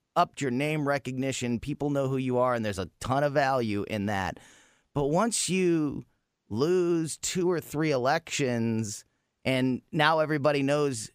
upped your name recognition people know who you are and there's a ton of value in that but once you lose two or three elections and now everybody knows